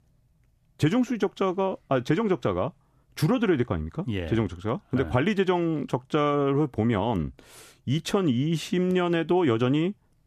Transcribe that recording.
재정수지 적자가 아 재정 적자가 줄어들어야 될거 아닙니까 예. 재정 적자가 근데 예. 관리재정 적자를 보면 (2020년에도) 여전히